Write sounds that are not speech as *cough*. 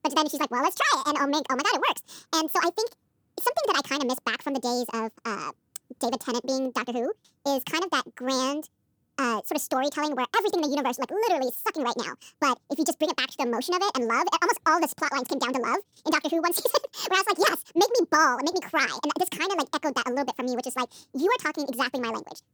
But then she's like, "Well, let's try it." And oh, mink! Oh my god, it works! And so, I think it's something that I kind of miss back from the days of. uh David Tennant being Doctor Who is kind of that grand uh sort of storytelling where everything in the universe like literally is sucking right now. But if you just bring it back to the emotion of it and love, and almost all the plot lines came down to love in Doctor Who one season *laughs* where I was like, yes, make me ball and make me cry. And th- this kind of like echoed that a little bit for me, which is like you are talking exactly my language